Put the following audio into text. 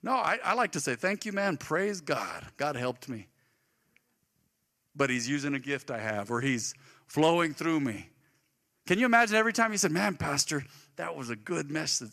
No, I, I like to say, thank you, man. Praise God. God helped me. But he's using a gift I have, or he's flowing through me. Can you imagine every time he said, man, Pastor, that was a good mes-